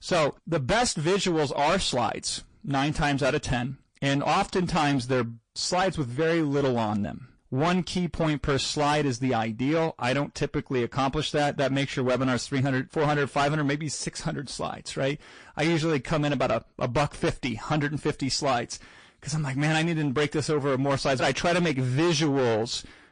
so the best visuals are slides 9 times out of 10 and oftentimes they're slides with very little on them one key point per slide is the ideal. I don't typically accomplish that. That makes your webinars 300, 400, 500, maybe 600 slides. Right? I usually come in about a, a buck 50, 150 slides, because I'm like, man, I need to break this over more slides. But I try to make visuals